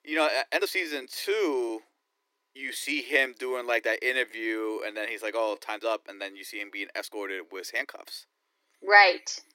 you know, at end of season two, you see him doing like that interview, and then he's like, "Oh, time's up," and then you see him being escorted with handcuffs. Right.